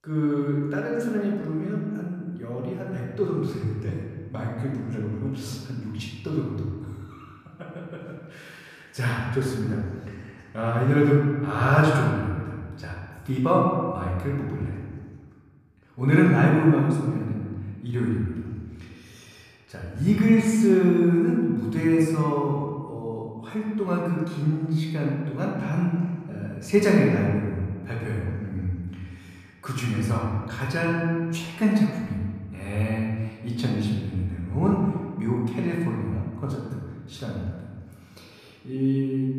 다른 사람이 부르면 한 열이 한백도 정도 되는데 마이클 부블레가 그러면 한 60도 정도. 자 좋습니다. 아, 이 노래도 아주 좋은 노래입니다. 자 피버 마이클 부블레. 오늘은 라이브 음악을 소개하는 일요일입니다. 자 이글스는 무대에서 어, 활동한 그긴 시간 동안 단3 어, 장의 라이브 음을 발표해요. 음그 중에서 가장 최근 작품이 2020년에 내놓은 미국 캘리포니아 콘서트 실황입니다.